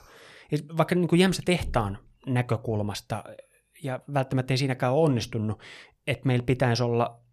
vaikka niin jämsä tehtaan näkökulmasta, ja välttämättä ei siinäkään ole onnistunut, että meillä pitäisi olla,